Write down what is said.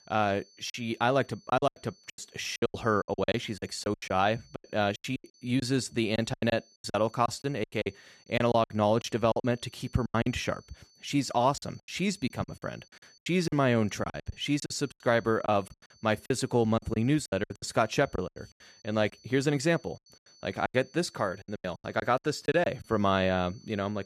uh, she. I like to. I like to just shill her away. She's like so shy, but uh, she uses the Antinet Zettelkasten, aka Analog Knowledge Development, to keep her mind sharp. She's awesome. She's become a friend. She's in my own tribe. She's a subscriber of my physical monthly newsletter, the Scott Shepard Letter. And like, here's an example. Like, I get this card in the mail. Like, I got this today from my. Uh, you know, I'm